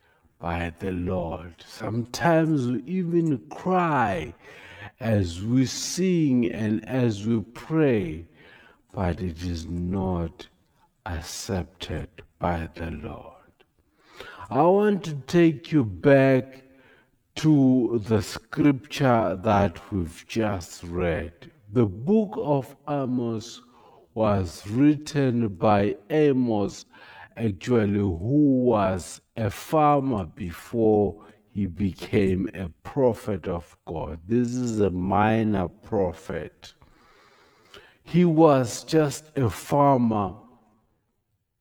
by the Lord. Sometimes we even cry as we sing and as we pray, but it is not accepted by the Lord. I want to take you back to the scripture that we've just read. The book of Amos was written by Amos, actually, who was a farmer before he became a prophet of God. This is a minor prophet. He was just a farmer